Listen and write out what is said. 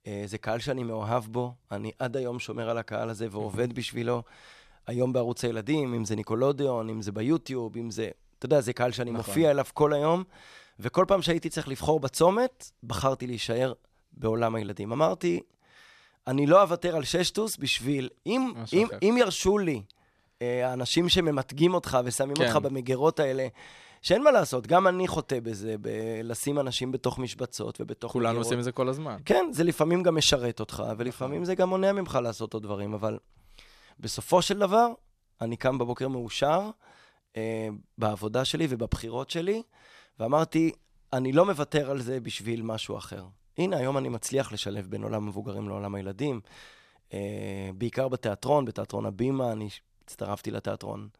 זה קהל שאני מאוהב בו, אני עד היום שומר על הקהל הזה ועובד בשבילו היום בערוץ הילדים, אם זה ניקולודיאון, אם זה ביוטיוב, אם זה... אתה יודע, זה קהל שאני נכון. מופיע אליו כל היום, וכל פעם שהייתי צריך לבחור בצומת, בחרתי להישאר בעולם הילדים. אמרתי, אני לא אוותר על ששטוס בשביל... אם, אם, אם ירשו לי האנשים שממתגים אותך ושמים כן. אותך במגירות האלה... שאין מה לעשות, גם אני חוטא בזה, בלשים אנשים בתוך משבצות ובתוך... כולנו מגירות. עושים את זה כל הזמן. כן, זה לפעמים גם משרת אותך, ולפעמים זה גם מונע ממך לעשות את דברים, אבל בסופו של דבר, אני קם בבוקר מאושר, אה, בעבודה שלי ובבחירות שלי, ואמרתי, אני לא מוותר על זה בשביל משהו אחר. הנה, היום אני מצליח לשלב בין עולם המבוגרים לעולם הילדים. אה, בעיקר בתיאטרון, בתיאטרון הבימה, אני הצטרפתי לתיאטרון.